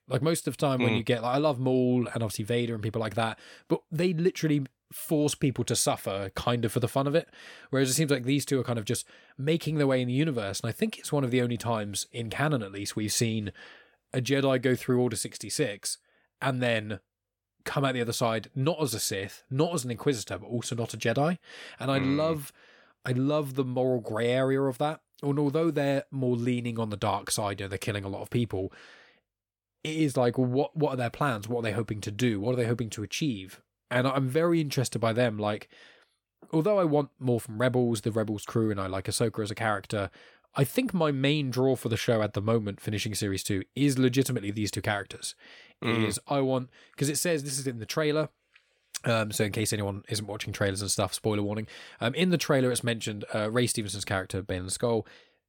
Like most of the time, when mm. you get, like, I love Maul and obviously Vader and people like that, but they literally force people to suffer, kind of for the fun of it. Whereas it seems like these two are kind of just making their way in the universe. And I think it's one of the only times in canon, at least, we've seen a Jedi go through Order sixty six and then come out the other side not as a Sith, not as an Inquisitor, but also not a Jedi. And mm. I love, I love the moral gray area of that. And although they're more leaning on the dark side, you know, they're killing a lot of people, it is like what what are their plans? What are they hoping to do? What are they hoping to achieve? And I'm very interested by them. Like, although I want more from Rebels, the Rebels crew, and I like Ahsoka as a character, I think my main draw for the show at the moment, finishing series two, is legitimately these two characters. Mm. Is I want because it says this is in the trailer. Um, so in case anyone isn't watching trailers and stuff spoiler warning um in the trailer it's mentioned uh, ray stevenson's character ben skull